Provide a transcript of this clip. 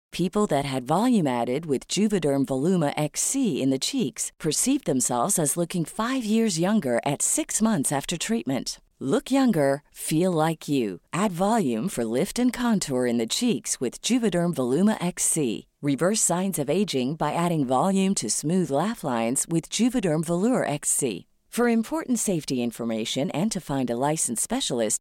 people that had volume added with Juvederm Voluma XC in the cheeks perceived themselves as looking 5 years younger at 6 months after treatment. Look younger, feel like you. Add volume for lift and contour in the cheeks with Juvederm Voluma XC. Reverse signs of aging by adding volume to smooth laugh lines with Juvederm Volure XC. For important safety information and to find a licensed specialist,